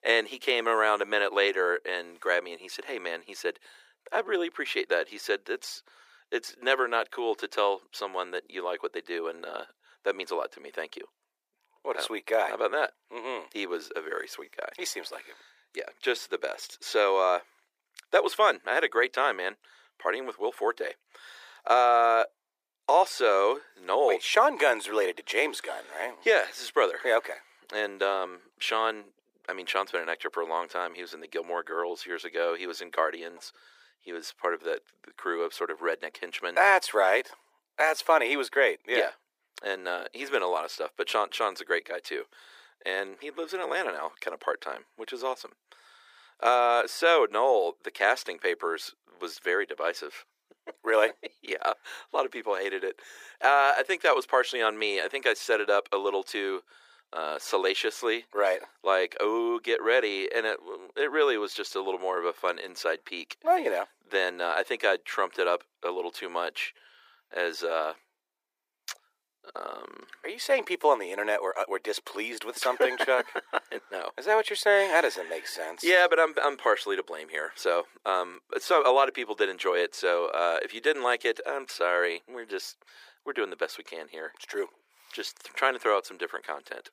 and he came around a minute later and grabbed me, and he said, "Hey, man." He said, "I really appreciate that." He said, "It's it's never not cool to tell someone that you like what they do, and uh, that means a lot to me." Thank you. What a uh, sweet guy! How about that? Mm-hmm. He was a very sweet guy. He seems like it. Yeah, just the best. So uh, that was fun. I had a great time, man, partying with Will Forte. Uh, also noel Wait, sean gunn's related to james gunn right yeah his brother yeah okay and um, sean i mean sean's been an actor for a long time he was in the gilmore girls years ago he was in guardians he was part of that the crew of sort of redneck henchmen that's right that's funny he was great yeah, yeah. and uh, he's been a lot of stuff but sean, sean's a great guy too and he lives in atlanta now kind of part-time which is awesome uh, so noel the casting papers was very divisive really yeah a lot of people hated it uh i think that was partially on me i think i set it up a little too uh salaciously right like oh get ready and it it really was just a little more of a fun inside peek well you know then uh, i think i trumped it up a little too much as uh um, Are you saying people on the internet were, were displeased with something, Chuck? no, is that what you're saying? That doesn't make sense. Yeah, but'm I'm, I'm partially to blame here so um, so a lot of people did enjoy it. so uh, if you didn't like it, I'm sorry, we're just we're doing the best we can here. It's true. Just th- trying to throw out some different content.